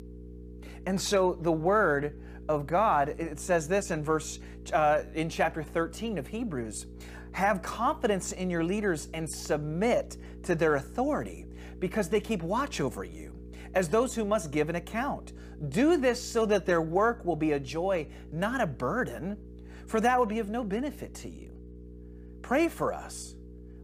and so the word of god it says this in verse uh, in chapter 13 of hebrews have confidence in your leaders and submit to their authority because they keep watch over you as those who must give an account do this so that their work will be a joy not a burden for that would be of no benefit to you pray for us